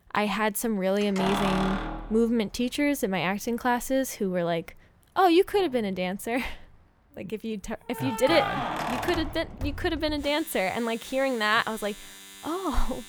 I had some really amazing movement teachers in my acting classes who were like, "Oh, you could have been a dancer." like if you t- if you oh, did God. it, you could have been you could have been a dancer. And like hearing that, I was like, "Oh,